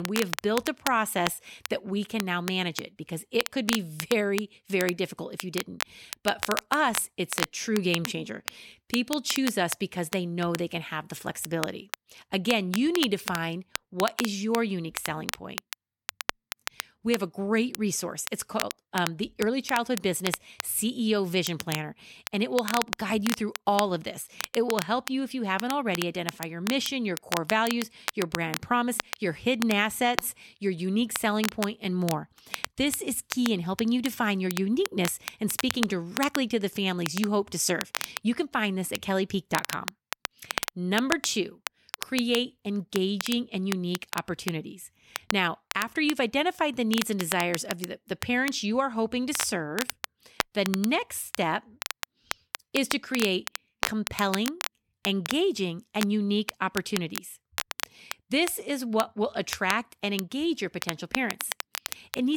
we have built a process that we can now manage it because it could be very, very difficult if you didn't. But for us, it's a true game changer. People choose us because they know they can have the flexibility. Again, you need to find what is your unique selling point. We have a great resource. It's called um, the Early Childhood Business CEO Vision Planner, and it will help guide you through all of this. It will help you, if you haven't already, identify your mission, your core values, your brand promise, your hidden assets, your unique selling point, and more. This is key in helping you define your uniqueness and speaking directly to the families you hope to serve. You can find this at kellypeak.com. Number two, create engaging and unique opportunities. Now, after you've identified the needs and desires of the parents you are hoping to serve, the next step is to create compelling, engaging, and unique opportunities. This is what will attract and engage your potential parents. It